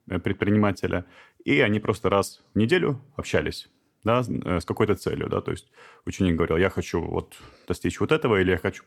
предпринимателя, и они просто раз в неделю общались да, с какой-то целью, да, то есть ученик говорил, я хочу вот достичь вот этого, или я хочу